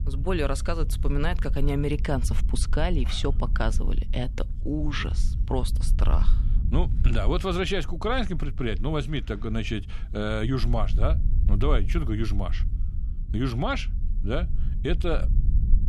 с болью рассказывает, вспоминает, как они американцев пускали и все показывали. Это ужас. Просто страх. Ну, да. Вот возвращаясь к украинским предприятиям, ну, возьми, так, значит, Южмаш, да. Ну давай, что такое Южмаш? Южмаш, да, это